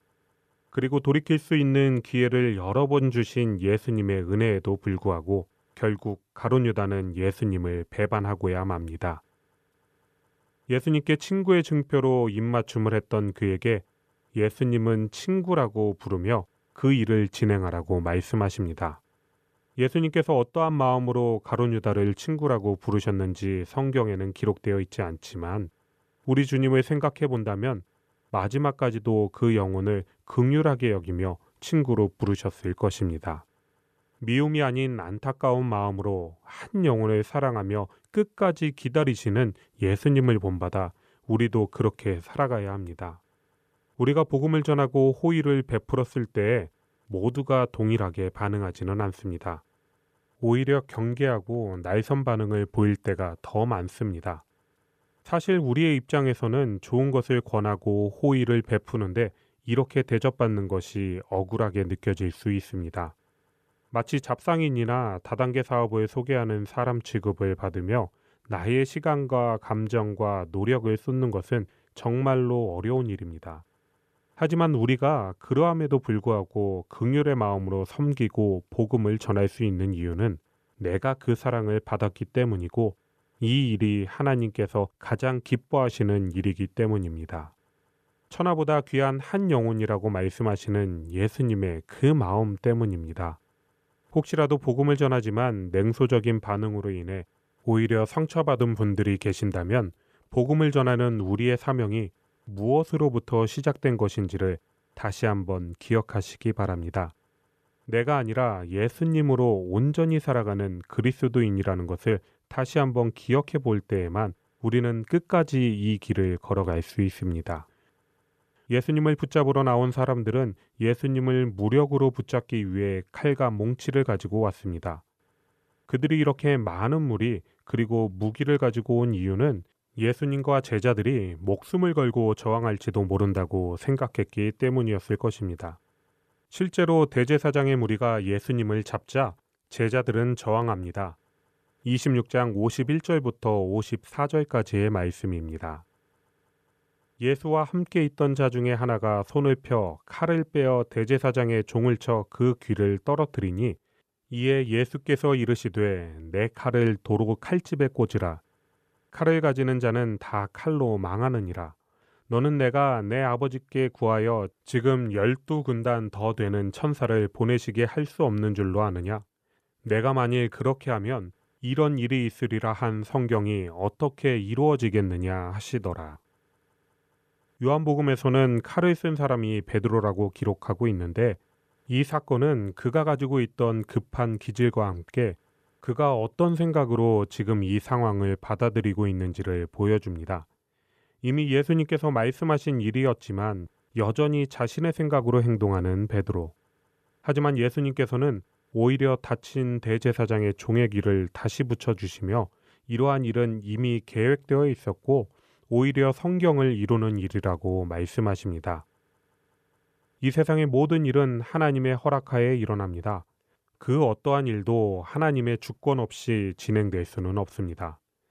그리고 돌이킬 수 있는 기회를 여러 번 주신 예수님의 은혜에도 불구하고 결국 가룟 유다는 예수님을 배반하고야 맙니다. 예수님께 친구의 증표로 입맞춤을 했던 그에게 예수님은 친구라고 부르며 그 일을 진행하라고 말씀하십니다. 예수님께서 어떠한 마음으로 가룟유다를 친구라고 부르셨는지 성경에는 기록되어 있지 않지만 우리 주님을 생각해 본다면 마지막까지도 그 영혼을 극률하게 여기며 친구로 부르셨을 것입니다. 미움이 아닌 안타까운 마음으로 한 영혼을 사랑하며 끝까지 기다리시는 예수님을 본받아 우리도 그렇게 살아가야 합니다. 우리가 복음을 전하고 호의를 베풀었을 때 모두가 동일하게 반응하지는 않습니다. 오히려 경계하고 날선 반응을 보일 때가 더 많습니다. 사실 우리의 입장에서는 좋은 것을 권하고 호의를 베푸는데 이렇게 대접받는 것이 억울하게 느껴질 수 있습니다. 마치 잡상인이나 다단계 사업을 소개하는 사람 취급을 받으며 나의 시간과 감정과 노력을 쏟는 것은 정말로 어려운 일입니다. 하지만 우리가 그러함에도 불구하고 긍휼의 마음으로 섬기고 복음을 전할 수 있는 이유는 내가 그 사랑을 받았기 때문이고 이 일이 하나님께서 가장 기뻐하시는 일이기 때문입니다. 천하보다 귀한 한 영혼이라고 말씀하시는 예수님의 그 마음 때문입니다. 혹시라도 복음을 전하지만 냉소적인 반응으로 인해 오히려 상처받은 분들이 계신다면 복음을 전하는 우리의 사명이 무엇으로부터 시작된 것인지를 다시 한번 기억하시기 바랍니다. 내가 아니라 예수님으로 온전히 살아가는 그리스도인이라는 것을 다시 한번 기억해 볼 때에만 우리는 끝까지 이 길을 걸어갈 수 있습니다. 예수님을 붙잡으러 나온 사람들은 예수님을 무력으로 붙잡기 위해 칼과 몽치를 가지고 왔습니다. 그들이 이렇게 많은 무리 그리고 무기를 가지고 온 이유는 예수님과 제자들이 목숨을 걸고 저항할지도 모른다고 생각했기 때문이었을 것입니다. 실제로 대제사장의 무리가 예수님을 잡자 제자들은 저항합니다. 26장 51절부터 54절까지의 말씀입니다. 예수와 함께 있던 자 중에 하나가 손을 펴 칼을 빼어 대제사장의 종을 쳐그 귀를 떨어뜨리니 이에 예수께서 이르시되 내 칼을 도로 칼집에 꽂으라. 칼을 가지는 자는 다 칼로 망하느니라. 너는 내가 내 아버지께 구하여 지금 열두 군단 더 되는 천사를 보내시게 할수 없는 줄로 아느냐? 내가 만일 그렇게 하면 이런 일이 있으리라 한 성경이 어떻게 이루어지겠느냐 하시더라. 요한복음에서는 칼을 쓴 사람이 베드로라고 기록하고 있는데 이 사건은 그가 가지고 있던 급한 기질과 함께 그가 어떤 생각으로 지금 이 상황을 받아들이고 있는지를 보여줍니다. 이미 예수님께서 말씀하신 일이었지만 여전히 자신의 생각으로 행동하는 베드로. 하지만 예수님께서는 오히려 다친 대제사장의 종의 길을 다시 붙여주시며 이러한 일은 이미 계획되어 있었고 오히려 성경을 이루는 일이라고 말씀하십니다. 이 세상의 모든 일은 하나님의 허락하에 일어납니다. 그 어떠한 일도 하나님의 주권 없이 진행될 수는 없습니다.